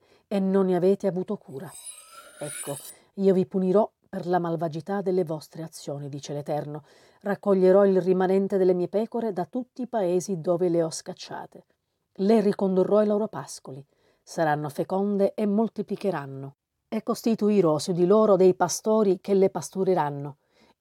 e non ne avete avuto cura ecco io vi punirò per la malvagità delle vostre azioni, dice l'Eterno. Raccoglierò il rimanente delle mie pecore da tutti i paesi dove le ho scacciate. Le ricondurrò ai loro pascoli, saranno feconde e moltiplicheranno, e costituirò su di loro dei pastori che le pasturiranno.